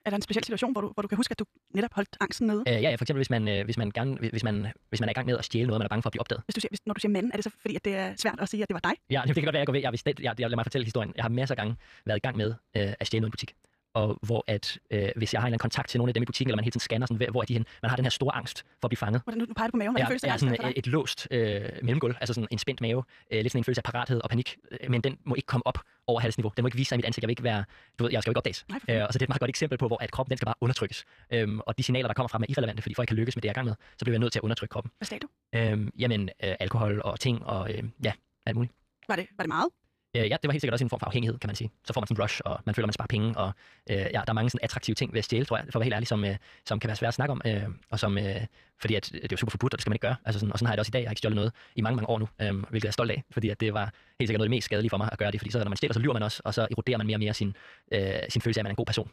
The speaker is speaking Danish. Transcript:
er der en speciel situation hvor du hvor du kan huske at du netop holdt angsten ned ja ja for eksempel hvis man øh, hvis man gerne hvis, hvis man hvis man er i gang med at stjæle noget, og man er bange for at blive opdaget. Hvis du siger, hvis, når du siger manden, er det så fordi, at det er svært at sige, at det var dig? Ja, det kan godt være, at jeg går ved. Jeg, ja, hvis jeg ja, mig fortælle historien. Jeg har masser af gange været i gang med øh, at stjæle noget i en butik. Og hvor at, øh, hvis jeg har en eller anden kontakt til nogle af dem i butikken, eller man hele tiden sådan scanner, sådan, hvor er de hen? Man har den her store angst for at blive fanget. Hvordan, nu peger du på maven. Hvordan jeg føles det? er for dig? et, et låst øh, mellemgulv. Altså sådan en spændt mave. Øh, lidt sådan en følelse af parathed og panik. Øh, men den må ikke komme op over halsniveau. Den må ikke vise sig i mit ansigt. Jeg vil ikke være... Du ved, jeg skal jo ikke opdages. Nej, Og øh, så altså det er et meget godt eksempel på, hvor at kroppen den skal bare undertrykkes. Øh, og de signaler, der kommer fra dem, er irrelevante, fordi for at jeg kan lykkes med det, jeg er i gang med, så bliver jeg nødt til at undertrykke kroppen. Hvad du? Øhm, jamen øh, alkohol og ting og øh, ja alt muligt. Var det var det meget? Øh, ja det var helt sikkert også en form for afhængighed kan man sige. Så får man sådan en rush og man føler man sparer penge og øh, ja der er mange sådan attraktive ting ved at stjæle, tror jeg for at være helt ærlig som øh, som kan være svært at snakke om øh, og som øh, fordi at det er jo super forbudt, og det skal man ikke gøre. Altså sådan, og sådan har jeg det også i dag. Jeg har ikke stjålet noget i mange, mange år nu, øhm, hvilket jeg er stolt af, fordi at det var helt sikkert noget af det mest skadelige for mig at gøre det. Fordi så når man stjæler, så lyver man også, og så eroderer man mere og mere sin, øh, sin følelse af, at man er en god person